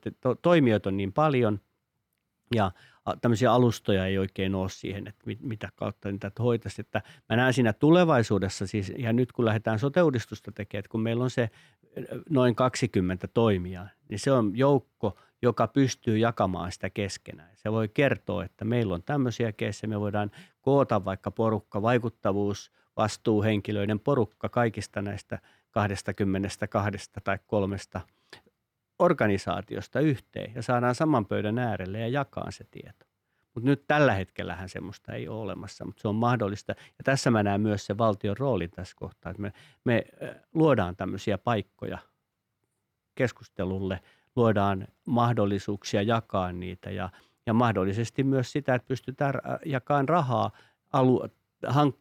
toimijoita on niin paljon ja tämmöisiä alustoja ei oikein ole siihen, että mitä kautta niitä hoitaisiin. Mä näen siinä tulevaisuudessa, siis ja nyt kun lähdetään soteudistusta tekemään, että kun meillä on se noin 20 toimijaa, niin se on joukko, joka pystyy jakamaan sitä keskenään. Se voi kertoa, että meillä on tämmöisiä, keissä. me voidaan koota vaikka porukka, vaikuttavuus, vastuuhenkilöiden porukka, kaikista näistä. 22 tai kolmesta organisaatiosta yhteen ja saadaan saman pöydän äärelle ja jakaa se tieto. Mutta nyt tällä hetkellähän semmoista ei ole olemassa, mutta se on mahdollista. Ja tässä mä näen myös se valtion roolin tässä kohtaa, että me, me, luodaan tämmöisiä paikkoja keskustelulle, luodaan mahdollisuuksia jakaa niitä ja, ja mahdollisesti myös sitä, että pystytään jakamaan rahaa alu,